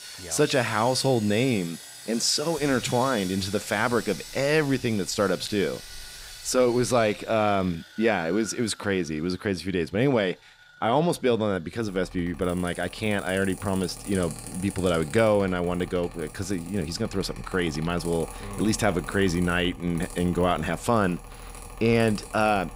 such a household name and so intertwined into the fabric of everything that startups do. So it was like, um, yeah, it was, it was crazy. It was a crazy few days, but anyway, I almost bailed on that because of SBV, but I'm like, I can't, I already promised, you know, people that I would go and I wanted to go cause you know, he's going to throw something crazy. Might as well mm. at least have a crazy night and, and go out and have fun. And